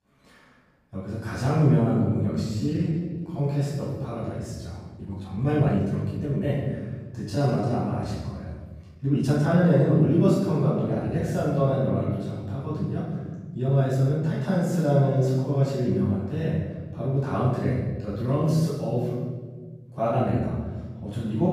여기서 가장 유명한 곡 역시 컨퀘스트 오브 파라다이스죠 이곡 정말 많이 들었기 때문에 듣자마자 아마 아실 거예요 그리고 2004년에는 올리버스턴 감독의 알렉산더라는 영화를 또 작업하거든요 이 영화에서는 타이탄스라는 스코어가 제일 유명한데 바로 그 다음 트랙, The Drums of 과가멜라. 어,